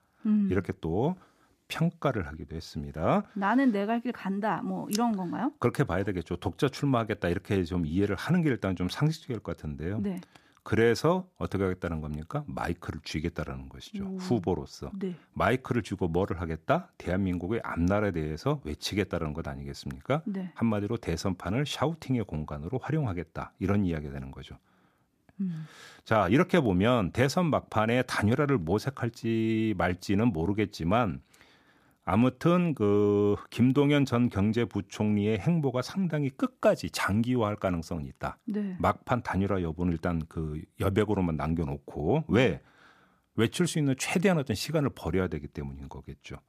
음. 이렇게 또 평가를 하기도 했습니다. 나는 내갈길 간다. 뭐 이런 건가요? 그렇게 봐야 되겠죠. 독자 출마하겠다. 이렇게 좀 이해를 하는 게 일단 좀 상식적일 것 같은데요. 네. 그래서 어떻게 하겠다는 겁니까 마이크를 쥐겠다는 것이죠 오. 후보로서 네. 마이크를 쥐고 뭐를 하겠다 대한민국의 앞날에 대해서 외치겠다는 것 아니겠습니까 네. 한마디로 대선판을 샤우팅의 공간으로 활용하겠다 이런 이야기가 되는 거죠 음. 자 이렇게 보면 대선 막판에 단일화를 모색할지 말지는 모르겠지만 아무튼 그 김동연 전 경제부총리의 행보가 상당히 끝까지 장기화할 가능성이 있다. 네. 막판 단일화 여부는 일단 그 여백으로만 남겨놓고 왜외출수 있는 최대한 어떤 시간을 버려야 되기 때문인 거겠죠.